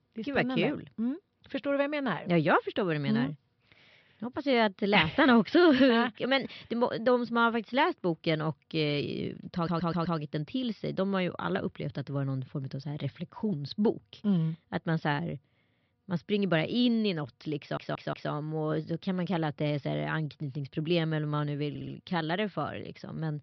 Det, det var kul. Mm. Förstår du vad jag menar? Ja, jag förstår vad du menar. Mm. Hoppas jag hoppas ju att läsarna också... och, men de, de som har faktiskt läst boken och eh, tagit den till sig. De har ju alla upplevt att det var någon form av så här reflektionsbok. Mm. Att man, så här, man springer bara in i något. Då liksom, kan man kalla det att det är anknytningsproblem eller vad man nu vill kalla det för. Liksom. Men,